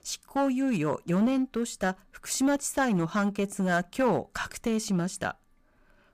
執行猶予4年とした福島地裁の判決が今日確定しました